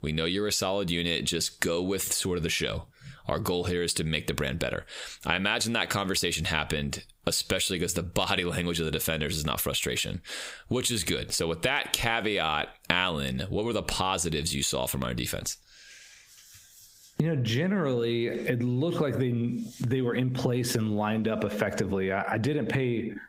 We know you're a solid unit. Just go with sort of the show. Our goal here is to make the brand better. I imagine that conversation happened, especially because the body language of the defenders is not frustration, which is good. So, with that caveat, Alan, what were the positives you saw from our defense? You know, generally, it looked like they they were in place and lined up effectively. I, I didn't pay,